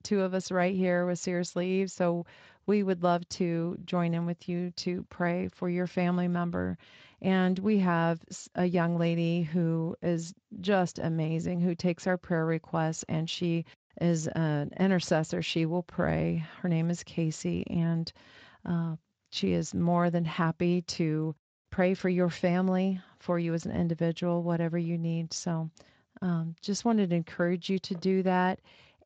two of us right here with serious leave so we would love to join in with you to pray for your family member and we have a young lady who is just amazing who takes our prayer requests and she is an intercessor she will pray her name is casey and uh, she is more than happy to pray for your family for you as an individual, whatever you need, so um, just wanted to encourage you to do that,